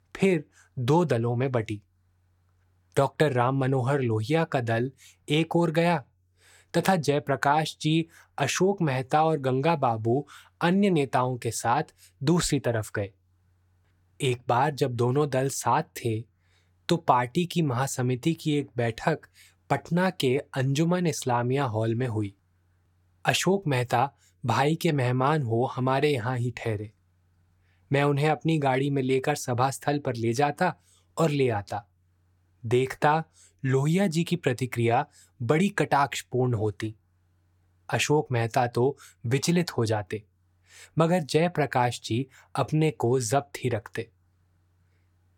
फिर दो दलों में बटी डॉक्टर राम मनोहर लोहिया का दल एक ओर गया तथा जयप्रकाश जी अशोक मेहता और गंगा बाबू अन्य नेताओं के साथ दूसरी तरफ गए एक बार जब दोनों दल साथ थे तो पार्टी की महासमिति की एक बैठक पटना के अंजुमन इस्लामिया हॉल में हुई अशोक मेहता भाई के मेहमान हो हमारे यहाँ ही ठहरे मैं उन्हें अपनी गाड़ी में लेकर सभा स्थल पर ले जाता और ले आता देखता लोहिया जी की प्रतिक्रिया बड़ी कटाक्षपूर्ण होती अशोक मेहता तो विचलित हो जाते मगर जयप्रकाश जी अपने को जब्त ही रखते